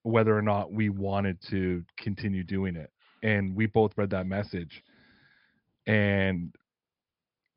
whether or not we wanted to continue doing it. And we both read that message and